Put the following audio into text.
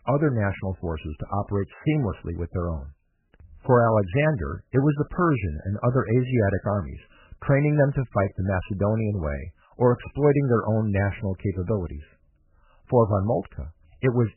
other national forces to operate seamlessly with their own. For Alexander, it was the Persian and other Asiatic armies training them to fight the Macedonian way or exploiting their own national capabilities. For von Moltke, it was